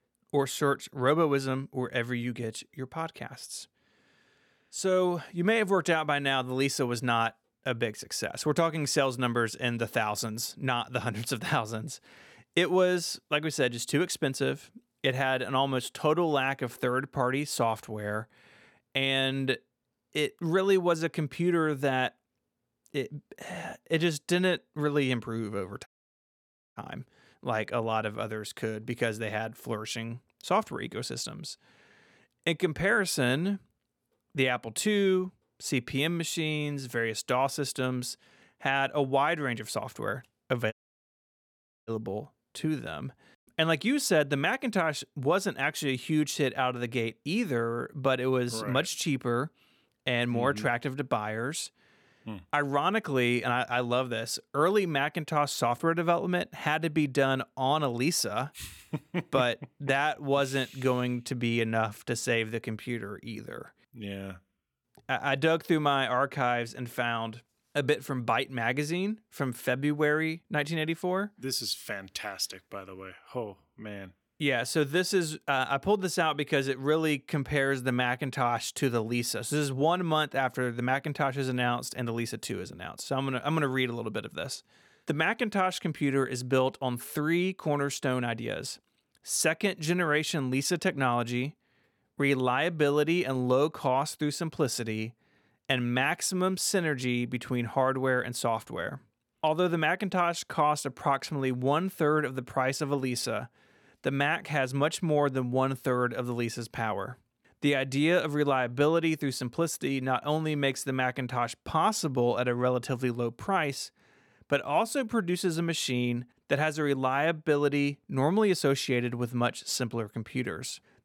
or search roboism wherever you get your podcasts. So, you may have worked out by now that Lisa was not. A big success. We're talking sales numbers in the thousands, not the hundreds of thousands. It was, like we said, just too expensive. It had an almost total lack of third-party software, and it really was a computer that it it just didn't really improve over time, like a lot of others could because they had flourishing software ecosystems. In comparison, the Apple II, CPM machines, various DAW systems. Had a wide range of software available to them. And like you said, the Macintosh wasn't actually a huge hit out of the gate either, but it was right. much cheaper and more mm-hmm. attractive to buyers. Hmm. Ironically, and I, I love this, early Macintosh software development had to be done on a Lisa, but that wasn't going to be enough to save the computer either. Yeah. I, I dug through my archives and found a bit from byte magazine from february 1984 this is fantastic by the way oh man yeah so this is uh, i pulled this out because it really compares the macintosh to the lisa so this is one month after the macintosh is announced and the lisa 2 is announced so i'm gonna i'm gonna read a little bit of this the macintosh computer is built on three cornerstone ideas second generation lisa technology reliability and low cost through simplicity and maximum synergy between hardware and software. Although the Macintosh cost approximately one third of the price of a Lisa, the Mac has much more than one third of the Lisa's power. The idea of reliability through simplicity not only makes the Macintosh possible at a relatively low price, but also produces a machine that has a reliability normally associated with much simpler computers.